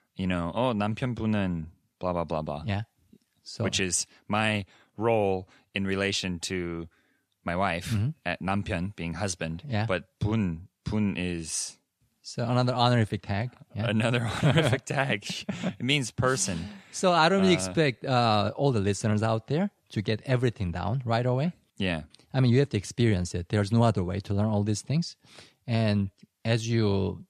You know oh nampion punan blah blah blah blah, yeah, so, which is my role in relation to my wife mm-hmm. at 남편, being husband, yeah but pun pun is so another honorific tag yeah. another honorific tag it means person, so I don't uh, really expect uh, all the listeners out there to get everything down right away, yeah i mean you have to experience it there's no other way to learn all these things and as you